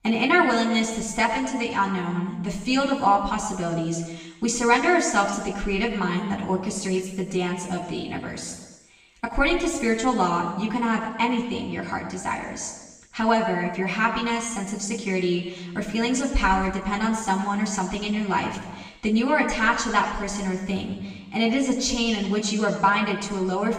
And in our willingness to step into the unknown, the field of all possibilities, we surrender ourselves to the creative mind that orchestrates the dance of the universe. According to spiritual law, you can have anything your heart desires. However, if your happiness, sense of security, or feelings of power depend on someone or something in your life, then you are attached to that person or thing, and it is a chain in which you are binded to a lower